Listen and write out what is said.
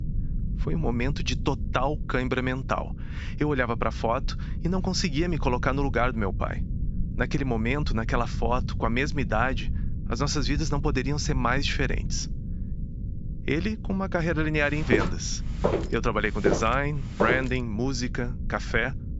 Foi um momento de total câimbra mental. Eu olhava para a foto e não conseguia me colocar no lugar do meu pai. Naquele momento, naquela foto, com a mesma idade... As nossas vidas não poderiam ser mais diferentes. Ele com uma carreira linear em vendas. Eu trabalhei com design, branding, música, café,